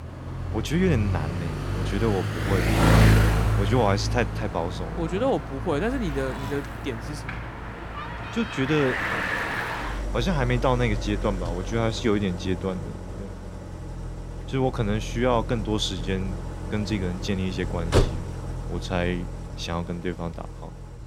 我觉得有点难呢、欸。我觉得我不会、欸，对我觉得我还是太、嗯、太保守了。我觉得我不会，但是你的你的点是什么？就觉得好像还没到那个阶段吧。我觉得还是有一点阶段的，对，就是我可能需要更多时间跟这个人建立一些关系，我才想要跟对方打炮。